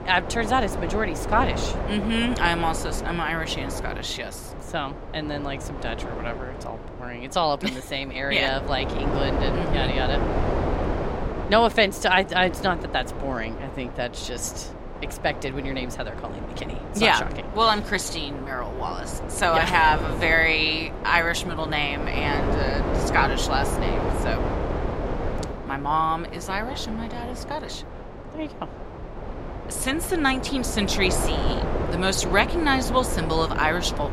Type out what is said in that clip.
uh, turns out it's majority Scottish. Mm-hmm. I'm also I'm Irish and Scottish. Yes. So and then like some Dutch or whatever. It's all boring. It's all up in the same area yeah. of like England and mm-hmm. yada yada. No offense to I, I. It's not that that's boring. I think that's just expected when your name's heather colleen mckinney it's yeah not shocking well i'm christine merrill wallace so yeah. i have a very irish middle name and a scottish last name so my mom is irish and my dad is scottish there you go since the 19th century ce the most recognizable symbol of irish